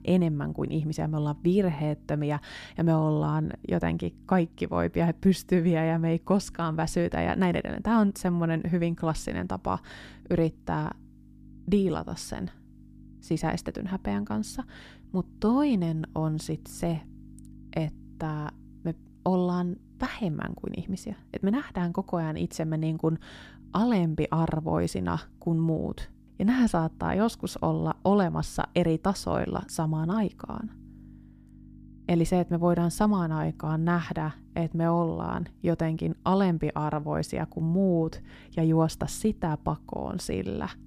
enemmän kuin ihmisiä, me ollaan virheettömiä ja me ollaan jotenkin kaikki voipia ja pystyviä ja me ei koskaan väsytä ja näin edelleen. Tämä on semmoinen hyvin klassinen tapa yrittää diilata sen sisäistetyn häpeän kanssa. Mutta toinen on sitten se, että me ollaan Vähemmän kuin ihmisiä. Että me nähdään koko ajan itsemme niin kuin alempiarvoisina kuin muut. Ja nämä saattaa joskus olla olemassa eri tasoilla samaan aikaan. Eli se, että me voidaan samaan aikaan nähdä, että me ollaan jotenkin alempiarvoisia kuin muut, ja juosta sitä pakoon sillä,